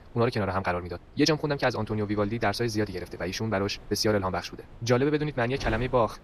اونا رو کنار هم قرار میداد. یه جام خوندم که از آنتونیو ویوالدی درسای زیادی گرفته و ایشون براش بسیار الهام بخش بوده. جالبه بدونید معنی کلمه باخ